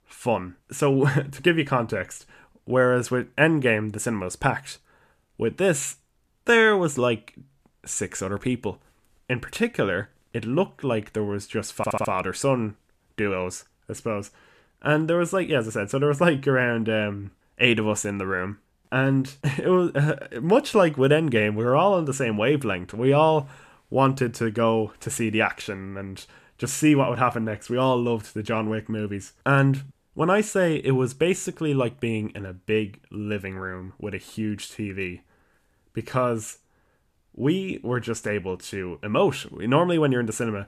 fun. So to give you context, whereas with Endgame, the cinema was packed, with this, there was like six other people. In particular, it looked like there was just father-son duos, I suppose. And there was like, yeah, as I said, so there was like around um, eight of us in the room, and it was uh, much like with Endgame. We were all on the same wavelength. We all wanted to go to see the action and just see what would happen next. We all loved the John Wick movies, and when I say it was basically like being in a big living room with a huge TV, because we were just able to emote. Normally, when you're in the cinema.